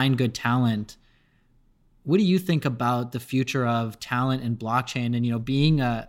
good talent. What do you think about the future of talent and blockchain? And you know, being a,